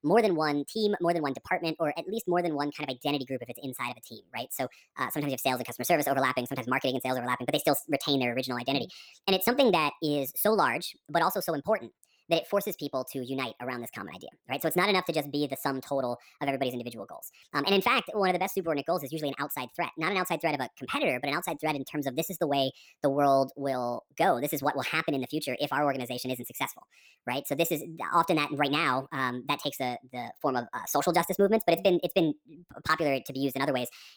more than one team, more than one department, or at least more than one kind of identity group if it's inside of a team, right? So, uh, sometimes you have sales and customer service overlapping, sometimes marketing and sales overlapping, but they still retain their original identity. And it's something that is so large, but also so important that it forces people to unite around this common idea, right? So it's not enough to just be the sum total of everybody's individual goals. Um, and in fact, one of the best superordinate goals is usually an outside threat, not an outside threat of a competitor, but an outside threat in terms of this is the way the world will. Go. This is what will happen in the future if our organization isn't successful, right? So this is often that right now um, that takes the the form of uh, social justice movements. But it's been it's been popular to be used in other ways.